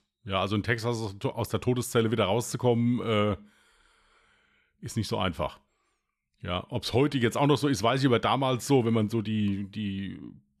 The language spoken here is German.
Ja, also in Texas aus der Todeszelle wieder rauszukommen äh, ist nicht so einfach. Ja, ob es heute jetzt auch noch so ist, weiß ich aber damals so, wenn man so die die